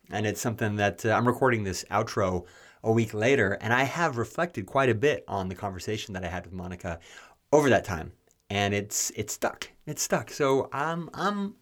and it's something that uh, i'm recording this outro a week later and i have reflected quite a bit on the conversation that i had with monica over that time and it's, it's stuck it's stuck so I'm, I'm,